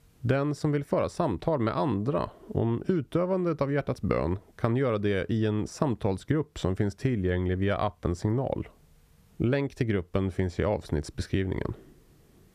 Den som vill föra samtal med andra om utövandet av hjärtats bön kan göra det i en samtalsgrupp som finns tillgänglig via appen Signal. Länk till gruppen finns i avsnittsbeskrivningen.